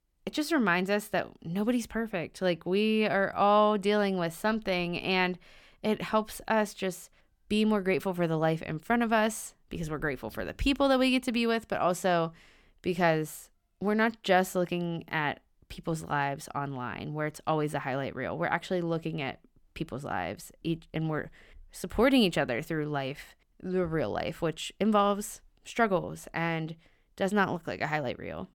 it just reminds us that nobody's perfect. Like we are all dealing with something and it helps us just be more grateful for the life in front of us because we're grateful for the people that we get to be with, but also because we're not just looking at people's lives online where it's always a highlight reel we're actually looking at people's lives each, and we're supporting each other through life the real life which involves struggles and does not look like a highlight reel